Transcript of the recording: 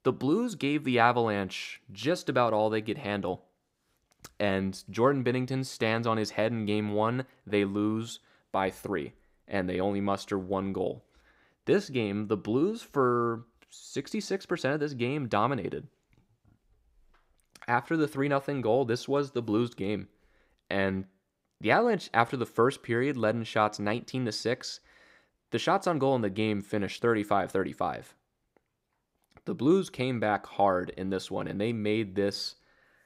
the Blues gave the Avalanche just about all they could handle. And Jordan Bennington stands on his head in game one. They lose by three and they only muster one goal this game, the blues for 66% of this game dominated. after the 3-0 goal, this was the blues game. and the avalanche, after the first period, led in shots 19-6. to the shots on goal in the game finished 35-35. the blues came back hard in this one, and they made this